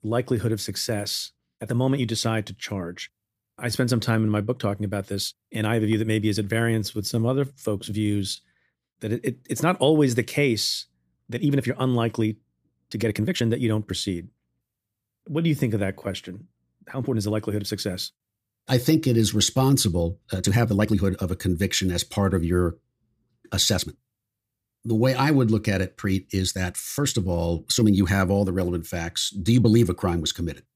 likelihood of success at the moment you decide to charge? i spent some time in my book talking about this, and i have a view that maybe is at variance with some other folks' views, that it, it, it's not always the case that even if you're unlikely to get a conviction that you don't proceed. What do you think of that question? How important is the likelihood of success? I think it is responsible uh, to have the likelihood of a conviction as part of your assessment. The way I would look at it Preet is that first of all, assuming you have all the relevant facts, do you believe a crime was committed?